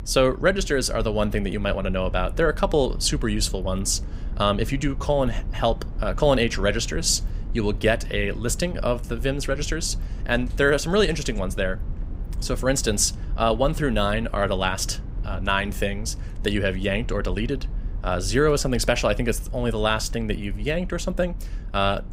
So, registers are the one thing that you might want to know about. There are a couple super useful ones. Um, if you do colon help, uh, colon h registers, you will get a listing of the VIMS registers. And there are some really interesting ones there. So, for instance, uh, one through nine are the last uh, nine things that you have yanked or deleted. Uh, zero is something special. I think it's only the last thing that you've yanked or something. Uh,